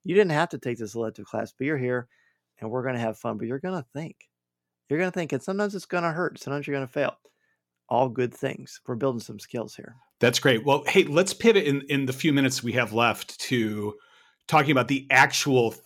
you didn't have to take this elective class but you're here and we're going to have fun but you're going to think you're going to think and sometimes it's going to hurt sometimes you're going to fail all good things we're building some skills here that's great well hey let's pivot in, in the few minutes we have left to Talking about the actual